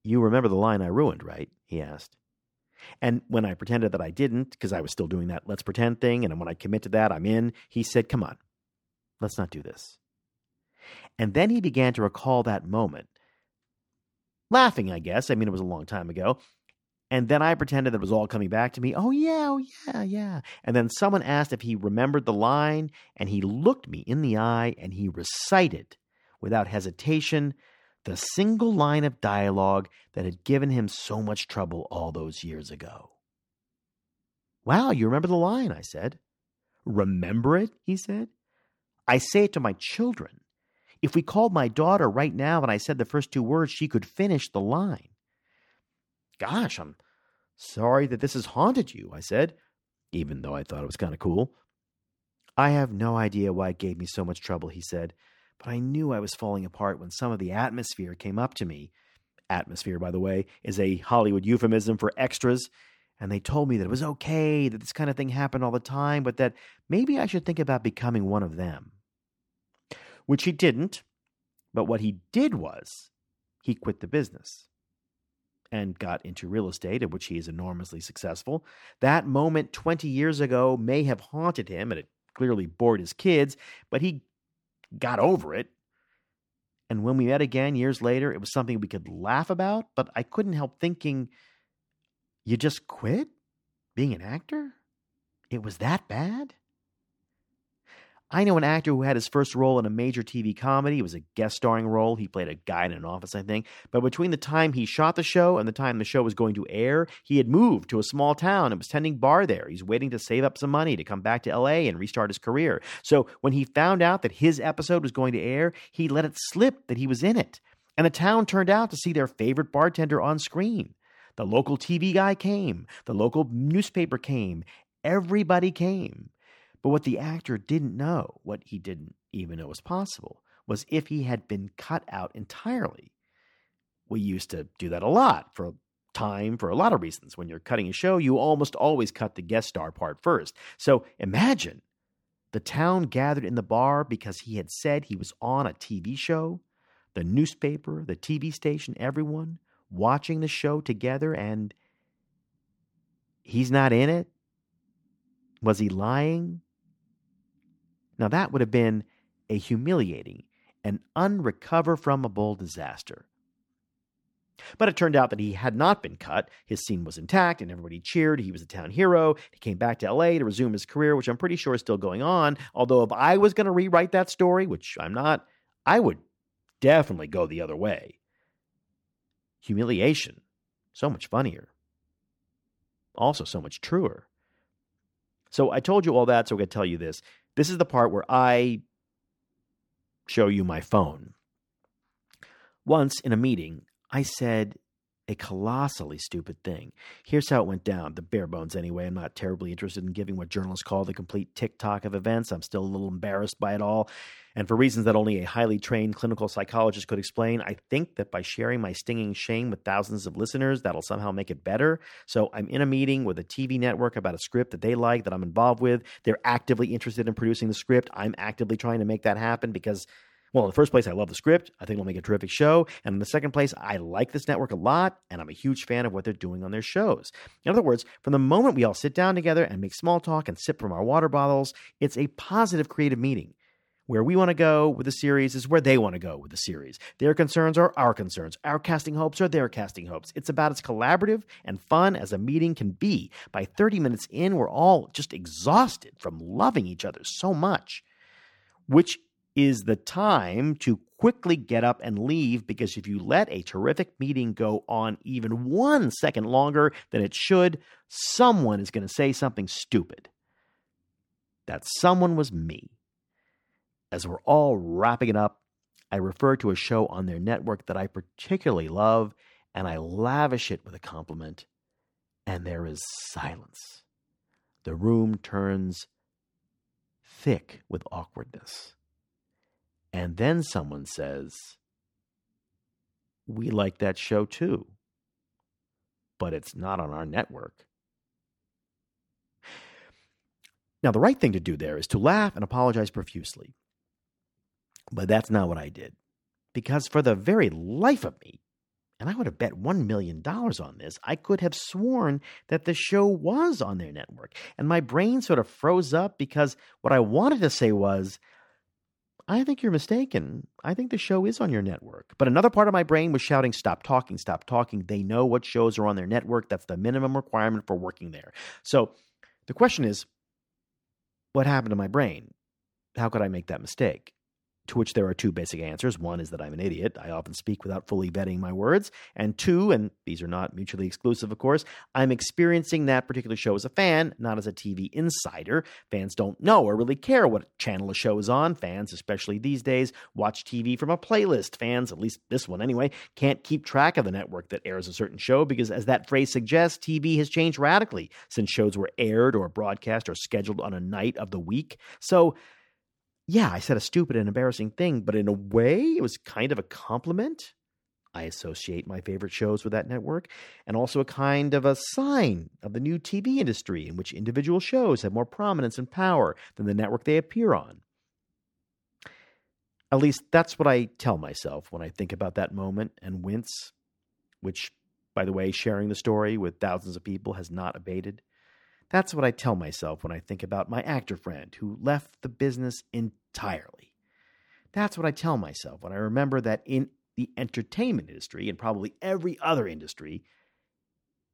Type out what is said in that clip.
"you remember the line i ruined, right?" he asked. "and when i pretended that i didn't, because i was still doing that let's pretend thing, and when i committed to that, i'm in," he said. "come on, let's not do this." and then he began to recall that moment laughing, i guess. i mean, it was a long time ago. and then i pretended that it was all coming back to me. oh yeah, oh yeah, yeah. and then someone asked if he remembered the line, and he looked me in the eye and he recited, without hesitation, the single line of dialogue that had given him so much trouble all those years ago. "wow, you remember the line?" i said. "remember it?" he said. "i say it to my children. If we called my daughter right now and I said the first two words, she could finish the line. Gosh, I'm sorry that this has haunted you, I said, even though I thought it was kind of cool. I have no idea why it gave me so much trouble, he said, but I knew I was falling apart when some of the atmosphere came up to me. Atmosphere, by the way, is a Hollywood euphemism for extras. And they told me that it was okay, that this kind of thing happened all the time, but that maybe I should think about becoming one of them. Which he didn't, but what he did was he quit the business and got into real estate, at which he is enormously successful. That moment 20 years ago may have haunted him and it clearly bored his kids, but he got over it. And when we met again years later, it was something we could laugh about, but I couldn't help thinking, you just quit being an actor? It was that bad? I know an actor who had his first role in a major TV comedy. It was a guest-starring role. He played a guy in an office, I think. But between the time he shot the show and the time the show was going to air, he had moved to a small town and was tending bar there. He's waiting to save up some money to come back to LA and restart his career. So, when he found out that his episode was going to air, he let it slip that he was in it. And the town turned out to see their favorite bartender on screen. The local TV guy came, the local newspaper came, everybody came. But what the actor didn't know, what he didn't even know was possible, was if he had been cut out entirely. We used to do that a lot for time, for a lot of reasons. When you're cutting a show, you almost always cut the guest star part first. So imagine the town gathered in the bar because he had said he was on a TV show, the newspaper, the TV station, everyone watching the show together, and he's not in it. Was he lying? Now, that would have been a humiliating and unrecover fromable disaster. But it turned out that he had not been cut. His scene was intact and everybody cheered. He was a town hero. He came back to LA to resume his career, which I'm pretty sure is still going on. Although, if I was going to rewrite that story, which I'm not, I would definitely go the other way. Humiliation. So much funnier. Also, so much truer. So, I told you all that so I could tell you this. This is the part where I show you my phone. Once in a meeting, I said, a colossally stupid thing. Here's how it went down, the bare bones anyway. I'm not terribly interested in giving what journalists call the complete TikTok of events. I'm still a little embarrassed by it all. And for reasons that only a highly trained clinical psychologist could explain, I think that by sharing my stinging shame with thousands of listeners, that'll somehow make it better. So I'm in a meeting with a TV network about a script that they like, that I'm involved with. They're actively interested in producing the script. I'm actively trying to make that happen because. Well, in the first place, I love the script. I think it'll make a terrific show. And in the second place, I like this network a lot and I'm a huge fan of what they're doing on their shows. In other words, from the moment we all sit down together and make small talk and sip from our water bottles, it's a positive, creative meeting. Where we want to go with the series is where they want to go with the series. Their concerns are our concerns. Our casting hopes are their casting hopes. It's about as collaborative and fun as a meeting can be. By 30 minutes in, we're all just exhausted from loving each other so much, which is. Is the time to quickly get up and leave because if you let a terrific meeting go on even one second longer than it should, someone is going to say something stupid. That someone was me. As we're all wrapping it up, I refer to a show on their network that I particularly love and I lavish it with a compliment, and there is silence. The room turns thick with awkwardness. And then someone says, We like that show too, but it's not on our network. Now, the right thing to do there is to laugh and apologize profusely. But that's not what I did. Because for the very life of me, and I would have bet $1 million on this, I could have sworn that the show was on their network. And my brain sort of froze up because what I wanted to say was, I think you're mistaken. I think the show is on your network. But another part of my brain was shouting, stop talking, stop talking. They know what shows are on their network. That's the minimum requirement for working there. So the question is what happened to my brain? How could I make that mistake? To which there are two basic answers. One is that I'm an idiot. I often speak without fully vetting my words. And two, and these are not mutually exclusive, of course, I'm experiencing that particular show as a fan, not as a TV insider. Fans don't know or really care what channel a show is on. Fans, especially these days, watch TV from a playlist. Fans, at least this one anyway, can't keep track of the network that airs a certain show because, as that phrase suggests, TV has changed radically since shows were aired or broadcast or scheduled on a night of the week. So, yeah, I said a stupid and embarrassing thing, but in a way, it was kind of a compliment. I associate my favorite shows with that network, and also a kind of a sign of the new TV industry in which individual shows have more prominence and power than the network they appear on. At least that's what I tell myself when I think about that moment and wince, which, by the way, sharing the story with thousands of people has not abated. That's what I tell myself when I think about my actor friend who left the business entirely. That's what I tell myself when I remember that in the entertainment industry and probably every other industry,